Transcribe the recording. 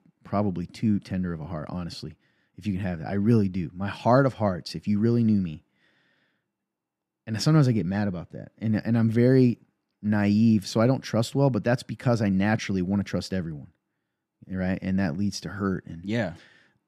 probably too tender of a heart, honestly. If you can have that. I really do. My heart of hearts. If you really knew me, and sometimes I get mad about that, and and I'm very. Naive, so I don't trust well, but that's because I naturally want to trust everyone, right? And that leads to hurt. And yeah,